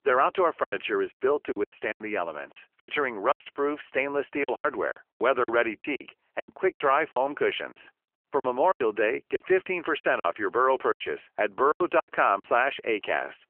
Their outdoor furniture is built to withstand the elements, featuring rust-proof stainless steel hardware, weather-ready teak, and quick-dry foam cushions. For Memorial Day, get 15% off your Burrow purchase at burrow.com ACAST,